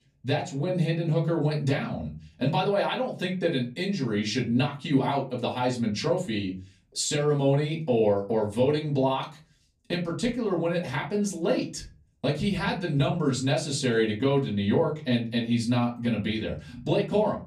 that's when Hendon Hooker went down. And by the way, I don't think that an injury should knock you out of the Heisman Trophy ceremony or or voting block, in particular when it happens late. Like, he had the numbers necessary to go to New York, and, and he's not going to be there. Blake Corum.